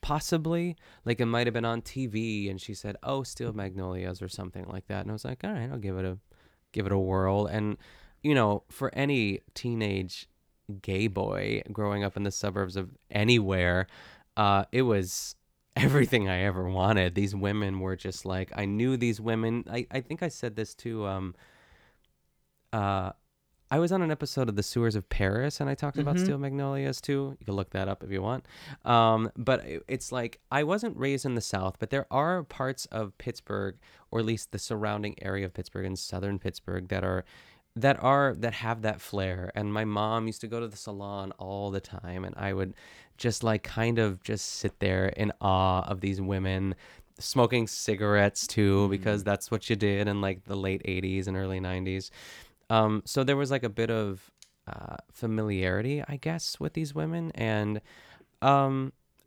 possibly. Like it might have been on TV and she said, Oh, steal magnolias or something like that. And I was like, all right, I'll give it a give it a whirl. And you know, for any teenage gay boy growing up in the suburbs of anywhere, uh, it was everything I ever wanted. These women were just like I knew these women. I, I think I said this to um uh i was on an episode of the sewers of paris and i talked mm-hmm. about steel magnolias too you can look that up if you want um, but it's like i wasn't raised in the south but there are parts of pittsburgh or at least the surrounding area of pittsburgh and southern pittsburgh that are that are that have that flair and my mom used to go to the salon all the time and i would just like kind of just sit there in awe of these women smoking cigarettes too mm-hmm. because that's what you did in like the late 80s and early 90s um, so there was like a bit of uh familiarity, I guess with these women and um